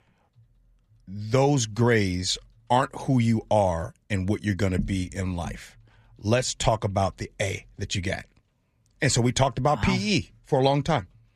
Those grays aren't who you are and what you're going to be in life. Let's talk about the A that you got. And so we talked about wow. PE for a long time.